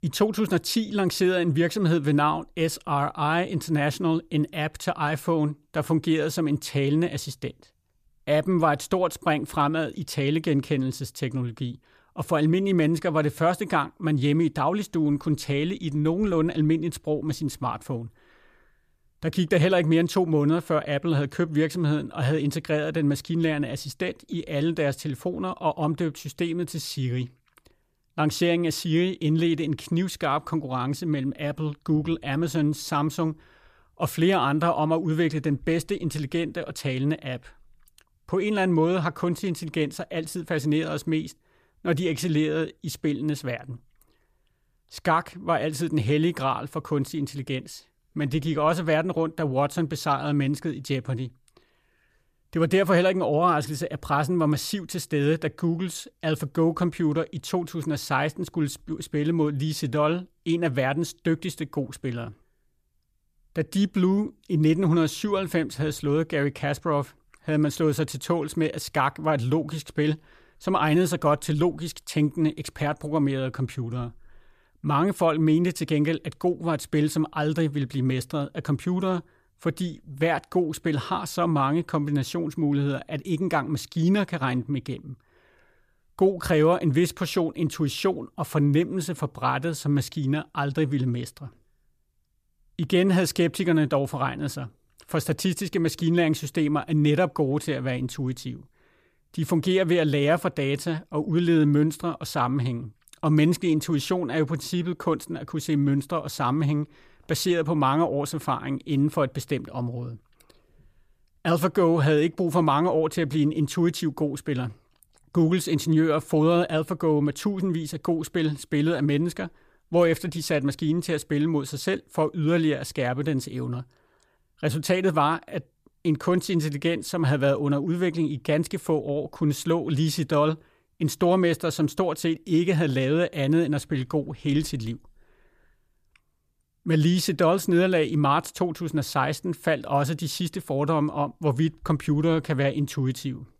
I 2010 lancerede en virksomhed ved navn SRI International en app til iPhone, der fungerede som en talende assistent. Appen var et stort spring fremad i talegenkendelsesteknologi, og for almindelige mennesker var det første gang, man hjemme i dagligstuen kunne tale i den nogenlunde almindelige sprog med sin smartphone. Der gik der heller ikke mere end to måneder, før Apple havde købt virksomheden og havde integreret den maskinlærende assistent i alle deres telefoner og omdøbt systemet til Siri. Lanseringen af Siri indledte en knivskarp konkurrence mellem Apple, Google, Amazon, Samsung og flere andre om at udvikle den bedste intelligente og talende app. På en eller anden måde har kunstige intelligenser altid fascineret os mest, når de eksilerede i spillenes verden. Skak var altid den hellige gral for kunstig intelligens, men det gik også verden rundt, da Watson besejrede mennesket i Japani. Det var derfor heller ikke en overraskelse, at pressen var massivt til stede, da Googles AlphaGo-computer i 2016 skulle spille mod Lee Sedol, en af verdens dygtigste go-spillere. Da Deep Blue i 1997 havde slået Gary Kasparov, havde man slået sig til tåls med, at skak var et logisk spil, som egnede sig godt til logisk tænkende ekspertprogrammerede computere. Mange folk mente til gengæld, at Go var et spil, som aldrig ville blive mestret af computere, fordi hvert god spil har så mange kombinationsmuligheder, at ikke engang maskiner kan regne dem igennem. God kræver en vis portion intuition og fornemmelse for brættet, som maskiner aldrig ville mestre. Igen havde skeptikerne dog forregnet sig, for statistiske maskinlæringssystemer er netop gode til at være intuitive. De fungerer ved at lære fra data og udlede mønstre og sammenhæng, og menneskelig intuition er jo princippet kunsten at kunne se mønstre og sammenhæng baseret på mange års erfaring inden for et bestemt område. AlphaGo havde ikke brug for mange år til at blive en intuitiv god spiller. Googles ingeniører fodrede AlphaGo med tusindvis af god spil spillet af mennesker, hvorefter de satte maskinen til at spille mod sig selv for yderligere at skærpe dens evner. Resultatet var, at en kunstig intelligens, som havde været under udvikling i ganske få år, kunne slå Lise Doll, en stormester, som stort set ikke havde lavet andet end at spille god hele sit liv. Med Lise Dolls nederlag i marts 2016 faldt også de sidste fordomme om, hvorvidt computere kan være intuitive.